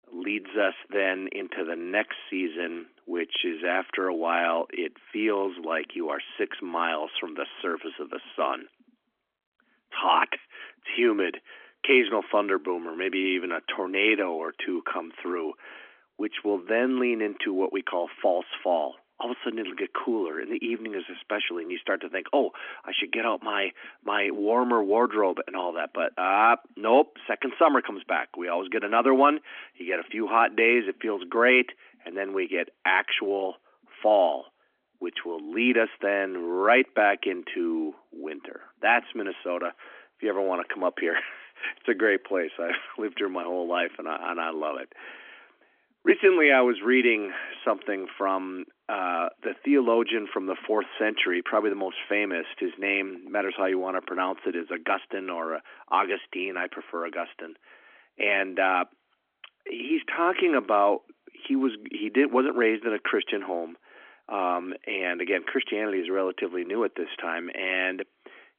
Leads us then into the next season, which is after a while, it feels like you are six miles from the surface of the sun. It's hot. It's humid. Occasional thunder boom, or maybe even a tornado or two come through. Which will then lean into what we call false fall. All of a sudden it'll get cooler in the evening is especially and you start to think, oh, I should get out my my warmer wardrobe and all that. But uh, nope, second summer comes back. We always get another one. You get a few hot days, it feels great, and then we get actual fall, which will lead us then right back into winter. That's Minnesota. If you ever want to come up here, it's a great place I've lived here my whole life and I, and I love it. Recently, I was reading something from uh, the theologian from the fourth century, probably the most famous. His name, matters how you want to pronounce it, is Augustine or Augustine. I prefer Augustine. And uh, he's talking about he, was, he did, wasn't raised in a Christian home. Um, and again, Christianity is relatively new at this time. And